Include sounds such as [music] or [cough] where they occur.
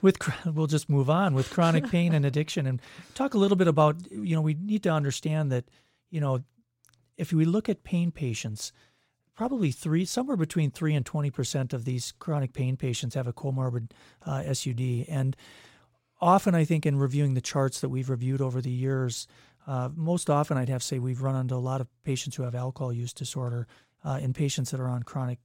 with, we'll just move on with chronic pain [laughs] and addiction and talk a little bit about, you know, we need to understand that, you know, if we look at pain patients, probably three, somewhere between three and 20% of these chronic pain patients have a comorbid uh, SUD. And often, I think in reviewing the charts that we've reviewed over the years, uh, most often, I'd have to say, we've run into a lot of patients who have alcohol use disorder uh, in patients that are on chronic